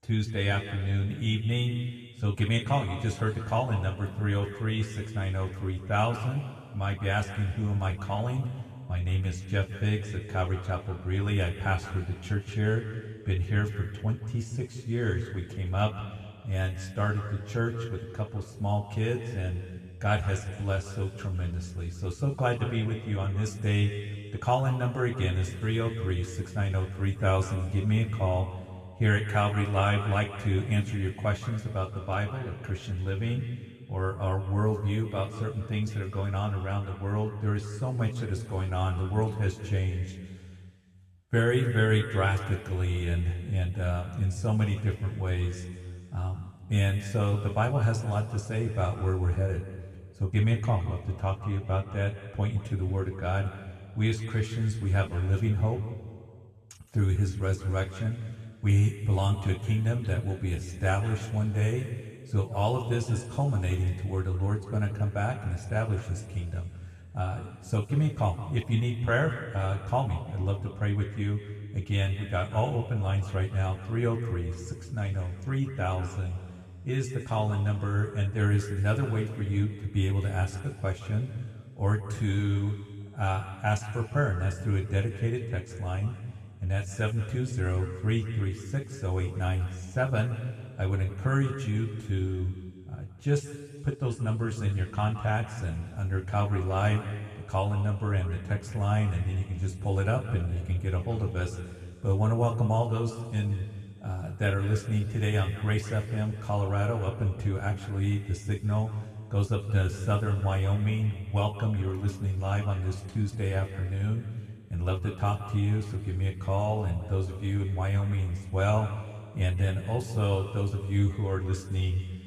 Tuesday afternoon evening. So give me a call. You just heard the call in number 303-690-3000. You might be asking, who am I calling? My name is Jeff Figgs of Calvary Chapel Greeley. I pastor the church here. Been here for 26 years. We came up and started the church with a couple small kids, and God has blessed so tremendously. So, so glad to be with you on this day. The call-in number again is 303-690-3000. Give me a call here at Calvary Live, like to answer your questions about the Bible or Christian living, or our worldview about certain things that are going on around the world. There is so much that is going on. The world has changed very, very drastically, and and um, in so many different ways. Um, and so, the Bible has a lot to say about where we're headed. So, give me a call. Love to talk to you about that. Point you to the Word of God. We as Christians, we have a living hope through His resurrection. We belong to a kingdom that will be established one day. So, all of this is culminating to where the Lord's going to come back and establish his kingdom. Uh, so, give me a call. If you need prayer, uh, call me. I'd love to pray with you. Again, we got all open lines right now 303 is the call in number. And there is another way for you to be able to ask a question or to uh, ask for prayer, and that's through a dedicated text line. And that's 720 336 0897. I would encourage you to uh, just put those numbers in your contacts and under Calvary Live, the call in number and the text line, and then you can just pull it up and you can get a hold of us. But I want to welcome all those in uh, that are listening today on Grace FM, Colorado, up into actually the signal, goes up to Southern Wyoming. Welcome. You're listening live on this Tuesday afternoon. And love to talk to you. So give me a call. And those of you in Wyoming as well. And then also those of you who are listening